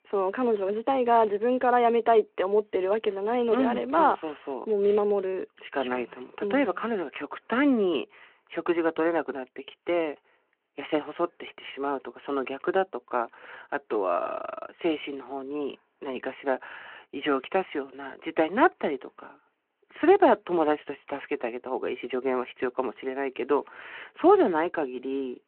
その彼女自体が自分からやめたいって思ってるわけじゃないのであれば例えば彼女が極端に食事が取れなくなってきて痩せ、うん、細ってしてしまうとかその逆だとかあとは精神の方に何かしら異常をたすような事態になったりとか。すれば友達として助けてあげた方がいいし助言は必要かもしれないけどそうじゃない限り